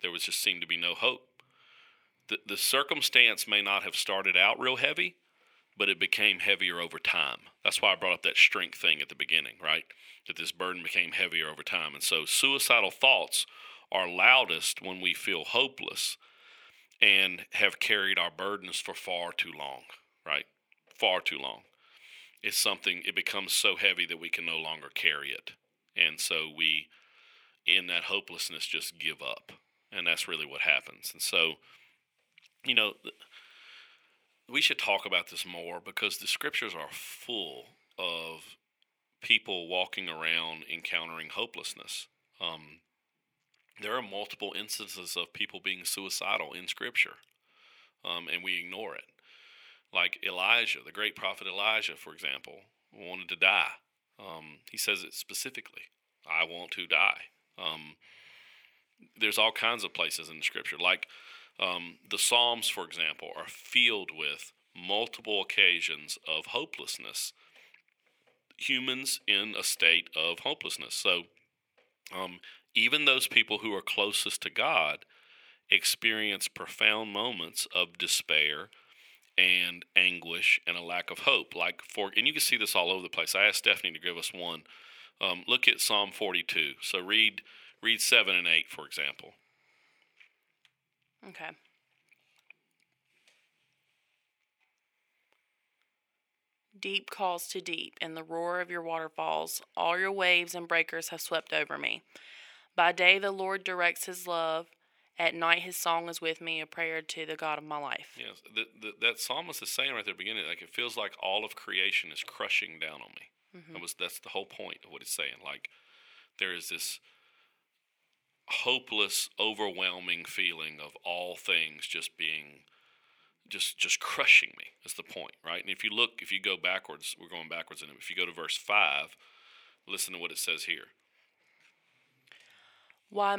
was just seemed to be no hope. The, the circumstance may not have started out real heavy, but it became heavier over time. that's why i brought up that strength thing at the beginning, right, that this burden became heavier over time. and so suicidal thoughts are loudest when we feel hopeless and have carried our burdens for far too long, right? Far too long. It's something, it becomes so heavy that we can no longer carry it. And so we, in that hopelessness, just give up. And that's really what happens. And so, you know, we should talk about this more because the scriptures are full of people walking around encountering hopelessness. Um, there are multiple instances of people being suicidal in scripture, um, and we ignore it. Like Elijah, the great prophet Elijah, for example, wanted to die. Um, he says it specifically I want to die. Um, there's all kinds of places in the scripture. Like um, the Psalms, for example, are filled with multiple occasions of hopelessness. Humans in a state of hopelessness. So um, even those people who are closest to God experience profound moments of despair. And anguish and a lack of hope, like for, and you can see this all over the place. I asked Stephanie to give us one. Um, look at Psalm 42. So read, read seven and eight, for example. Okay. Deep calls to deep, and the roar of your waterfalls, all your waves and breakers, have swept over me. By day, the Lord directs his love. At night, his song is with me, a prayer to the God of my life. Yes, the, the, that psalmist is saying right there at the beginning, like it feels like all of creation is crushing down on me. Mm-hmm. That was, that's the whole point of what he's saying. Like there is this hopeless, overwhelming feeling of all things just being, just, just crushing me, is the point, right? And if you look, if you go backwards, we're going backwards in it. If you go to verse five, listen to what it says here why